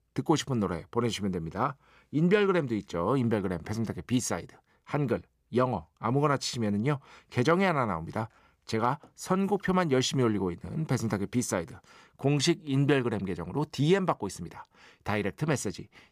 듣고 싶은 노래 보내주시면 됩니다 인별그램도 있죠 인별그램 배승탁의 비사이드 한글 영어 아무거나 치시면 계정에 하나 나옵니다 제가 선고표만 열심히 올리고 있는 배승탁의 비사이드 공식 인별그램 계정으로 DM 받고 있습니다. 다이렉트 메시지